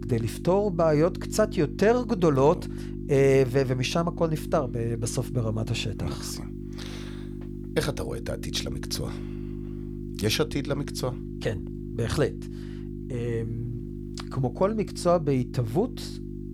כדי לפתור בעיות קצת יותר גדולות, uh, ו- ומשם הכל נפתר ב- בסוף ברמת השטח. נכון. איך אתה רואה את העתיד של המקצוע? יש עתיד למקצוע? כן, בהחלט. Uh, כמו כל מקצוע בהתהוות,